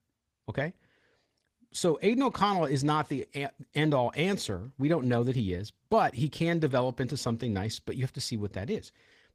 Okay? So, Aiden O'Connell is not the a- end all answer. We don't know that he is, but he can develop into something nice, but you have to see what that is.